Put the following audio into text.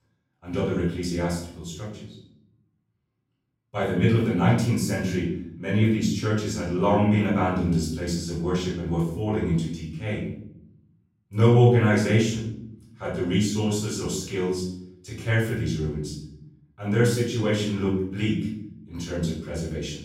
and other ecclesiastical structures. By the middle of the 19th century, many of these churches had long been abandoned as places of worship and were falling into decay. No organization, had the resources or skills to care for these ruins and their situation looked bleak in terms of preservation